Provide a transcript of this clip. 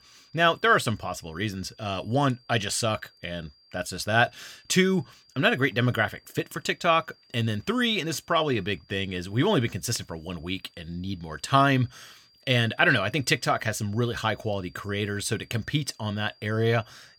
Now, there are some possible reasons. Uh, one, I just suck, and that's just that. Two, I'm not a great demographic fit for TikTok. And then three, and this is probably a big thing, is we've only been consistent for one week and need more time. And I don't know. I think TikTok has some really high-quality creators, so to compete on that area